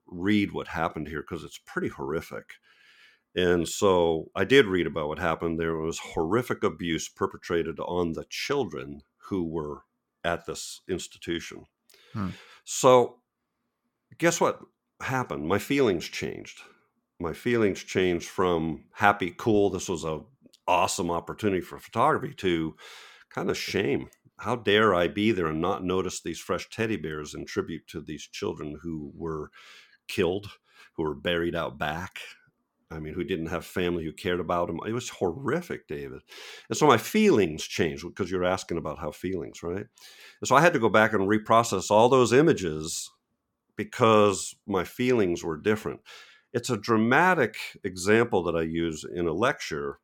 read what happened here because it's pretty horrific. And so I did read about what happened. There was horrific abuse perpetrated on the children who were at this institution. Hmm. So, guess what happened? My feelings changed. My feelings changed from happy, cool, this was an awesome opportunity for photography to kind of shame. How dare I be there and not notice these fresh teddy bears in tribute to these children who were killed, who were buried out back. I mean, who didn't have family who cared about him. It was horrific, David. And so my feelings changed because you're asking about how feelings, right? And so I had to go back and reprocess all those images because my feelings were different. It's a dramatic example that I use in a lecture